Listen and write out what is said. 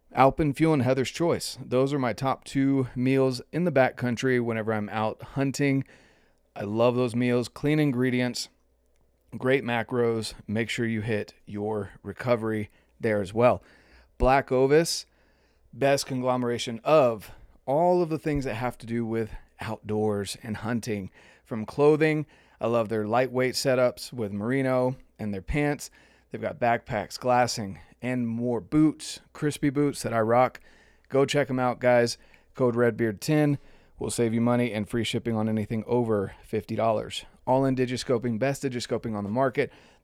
Alpen Fuel and Heather's Choice. Those are my top two meals in the backcountry whenever I'm out hunting. I love those meals. Clean ingredients, great macros. Make sure you hit your recovery there as well. Black Ovis, best conglomeration of. All of the things that have to do with outdoors and hunting from clothing. I love their lightweight setups with merino and their pants. They've got backpacks, glassing, and more boots, crispy boots that I rock. Go check them out, guys. Code Redbeard10 will save you money and free shipping on anything over $50. All in digiscoping, best digiscoping on the market.